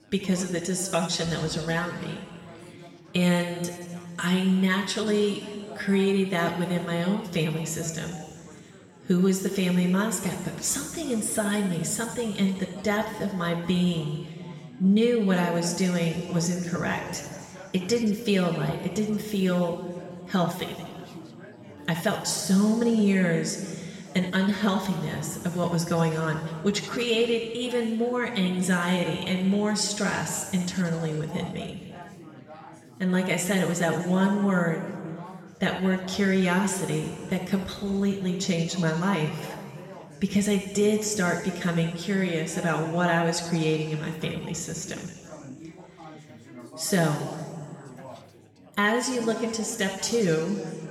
because of the dysfunction that was around me and i naturally Created that within my own family system. Who was the family mascot? But something inside me, something in the depth of my being knew what I was doing was incorrect. It didn't feel right. It didn't feel healthy. I felt so many years and unhealthiness of what was going on, which created even more anxiety and more stress internally within me. And like I said, it was that one word. That word curiosity that completely changed my life because I did start becoming curious about what I was creating in my family system. So, as you look into step two,